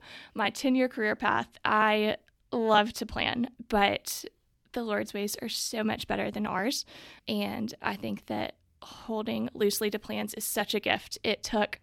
my 10 year career path. I love to plan, but the Lord's ways are so much better than ours. And I think that. Holding loosely to plans is such a gift. It took